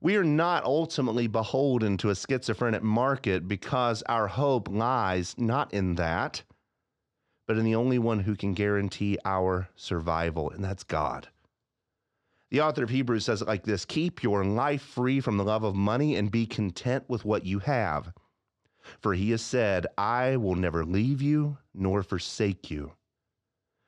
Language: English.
We are not ultimately beholden to a schizophrenic market because our hope lies not in that, but in the only one who can guarantee our survival, and that's God the author of hebrews says it like this keep your life free from the love of money and be content with what you have for he has said i will never leave you nor forsake you